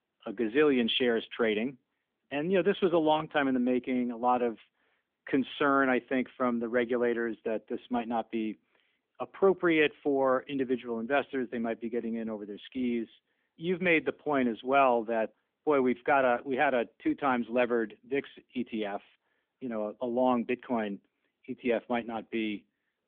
a gazillion shares trading and you know this was a long time in the making a lot of concern I think from the regulators that this might not be appropriate for individual investors they might be getting in over their skis. You've made the point as well that boy we've got a we had a two times levered VIX ETF, you know, a, a long Bitcoin ETF might not be